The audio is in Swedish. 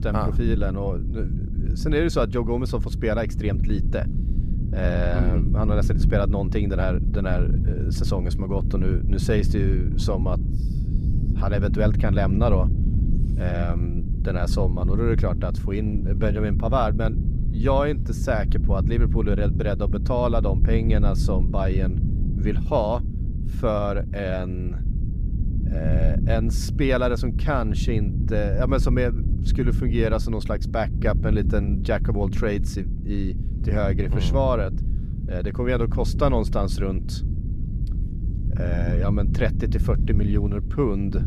den ah. profilen. Och nu, sen är det ju så att Joe Gomez har fått spela extremt lite. Eh, mm. Han har nästan inte spelat någonting den här, den här säsongen som har gått och nu, nu sägs det ju som att han eventuellt kan lämna då, eh, den här sommaren och då är det klart att få in Benjamin Pavard. Men jag är inte säker på att Liverpool är beredda att betala de pengarna som Bayern vill ha för en Uh, en spelare som kanske inte, ja men som är, skulle fungera som någon slags backup, en liten jack of all trades till höger i försvaret. Mm. Uh, det kommer ju ändå kosta någonstans runt, uh, ja men 30-40 miljoner pund